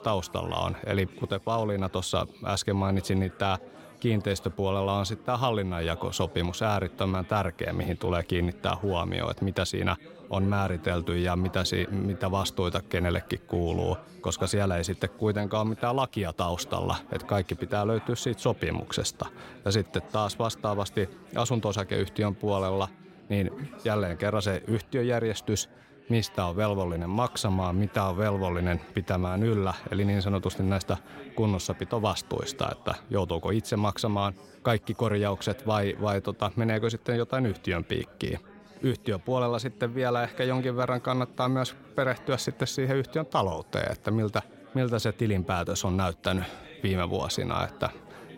taustalla on. Eli kuten Pauliina tuossa äsken mainitsin, niin tämä. Kiinteistöpuolella on sitten tämä hallinnanjako-sopimus äärittömän tärkeä, mihin tulee kiinnittää huomioon, että mitä siinä on määritelty ja mitä vastuita kenellekin kuuluu, koska siellä ei sitten kuitenkaan ole mitään lakia taustalla, että kaikki pitää löytyä siitä sopimuksesta. Ja sitten taas vastaavasti asuntosakeyhtiön puolella, niin jälleen kerran se yhtiöjärjestys, Mistä on velvollinen maksamaan, mitä on velvollinen pitämään yllä, eli niin sanotusti näistä kunnossapitovastuista, että joutuuko itse maksamaan kaikki korjaukset vai, vai tota, meneekö sitten jotain yhtiön piikkiin. Yhtiö puolella sitten vielä ehkä jonkin verran kannattaa myös perehtyä sitten siihen yhtiön talouteen, että miltä, miltä se tilinpäätös on näyttänyt viime vuosina, että